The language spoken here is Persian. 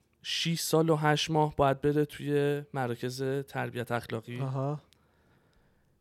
6 سال و 8 ماه باید بره توی مراکز تربیت اخلاقی آها.